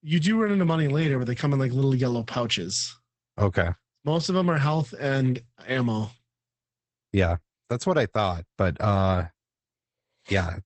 you do run into money later where they come in like little yellow pouches okay most of them are health and ammo yeah that's what i thought but uh yeah